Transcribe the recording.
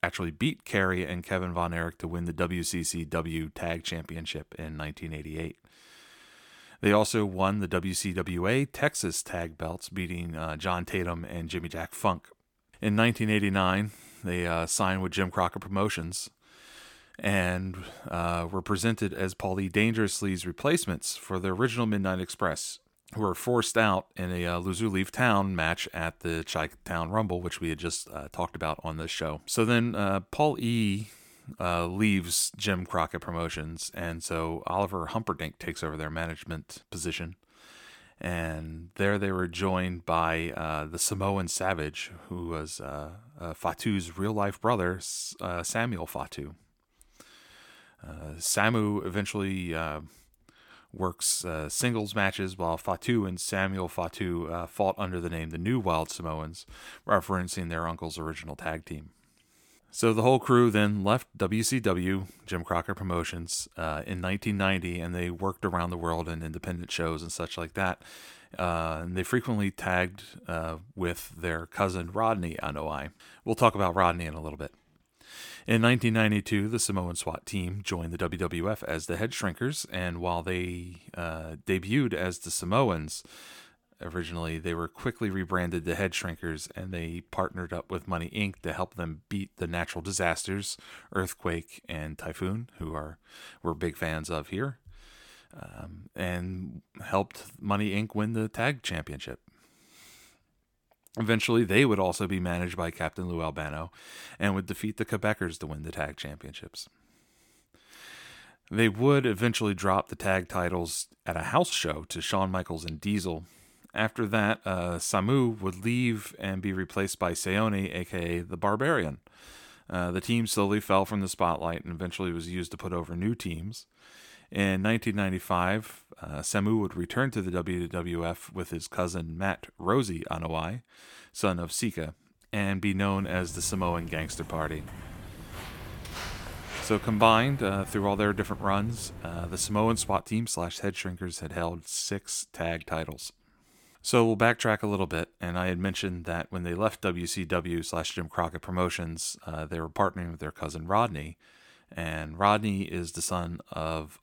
actually beat kerry and kevin von erich to win the wcw tag championship in 1988 they also won the wcwa texas tag belts beating uh, john tatum and jimmy jack funk in 1989 they uh, signed with jim crockett promotions and uh, were presented as Paul E. Dangerously's replacements for the original Midnight Express. Who were forced out in a uh, Luzul Leaf Town match at the Chik town Rumble, which we had just uh, talked about on this show. So then uh, Paul E. Uh, leaves Jim Crockett Promotions, and so Oliver Humperdinck takes over their management position. And there they were joined by uh, the Samoan Savage, who was uh, uh, Fatu's real-life brother, uh, Samuel Fatu. Uh, Samu eventually uh, works uh, singles matches while Fatu and Samuel Fatu uh, fought under the name the New Wild Samoans, referencing their uncle's original tag team. So the whole crew then left WCW, Jim Crocker Promotions, uh, in nineteen ninety and they worked around the world in independent shows and such like that. Uh, and they frequently tagged uh, with their cousin Rodney on OI. We'll talk about Rodney in a little bit in 1992 the samoan swat team joined the wwf as the head shrinkers and while they uh, debuted as the samoans originally they were quickly rebranded the head shrinkers and they partnered up with money inc to help them beat the natural disasters earthquake and typhoon who are we're big fans of here um, and helped money inc win the tag championship Eventually, they would also be managed by Captain Lou Albano and would defeat the Quebecers to win the tag championships. They would eventually drop the tag titles at a house show to Shawn Michaels and Diesel. After that, uh, Samu would leave and be replaced by Seone, aka the Barbarian. Uh, the team slowly fell from the spotlight and eventually was used to put over new teams. In 1995, uh, Samu would return to the WWF with his cousin Matt Rosie Anowai, son of Sika, and be known as the Samoan Gangster Party. So combined, uh, through all their different runs, uh, the Samoan Spot team slash Head Shrinkers had held six tag titles. So we'll backtrack a little bit, and I had mentioned that when they left WCW slash Jim Crockett Promotions, uh, they were partnering with their cousin Rodney. And Rodney is the son of